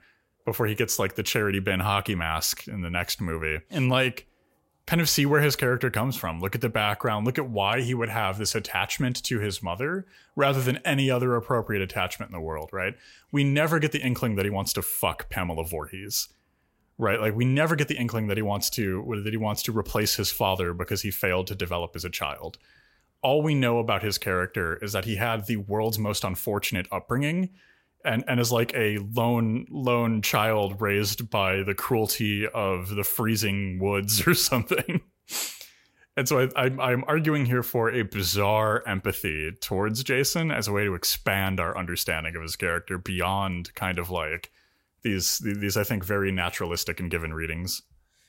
before he gets like the charity bin hockey mask in the next movie. And like, Kind Of see where his character comes from. Look at the background, look at why he would have this attachment to his mother rather than any other appropriate attachment in the world, right? We never get the inkling that he wants to fuck Pamela Voorhees, right? Like, we never get the inkling that he wants to, that he wants to replace his father because he failed to develop as a child. All we know about his character is that he had the world's most unfortunate upbringing. And, and is like a lone lone child raised by the cruelty of the freezing woods or something, and so I'm I, I'm arguing here for a bizarre empathy towards Jason as a way to expand our understanding of his character beyond kind of like these these I think very naturalistic and given readings.